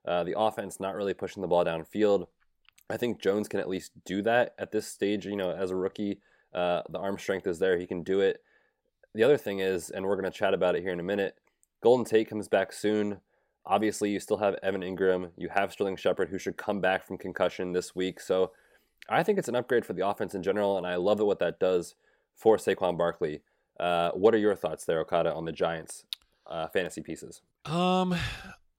the offense not really pushing the ball downfield. I think Jones can at least do that at this stage. You know, as a rookie, uh, the arm strength is there. He can do it. The other thing is, and we're going to chat about it here in a minute, Golden Tate comes back soon. Obviously, you still have Evan Ingram. You have Sterling Shepard, who should come back from concussion this week. So I think it's an upgrade for the offense in general, and I love what that does for Saquon Barkley. Uh, what are your thoughts there, Okada, on the Giants' uh, fantasy pieces? Um...